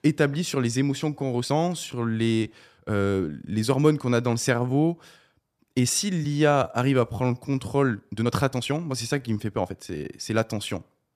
établis sur les émotions qu'on ressent, sur les, euh, les hormones qu'on a dans le cerveau, et si l'IA arrive à prendre le contrôle de notre attention, moi bon c'est ça qui me fait peur en fait, c'est, c'est l'attention.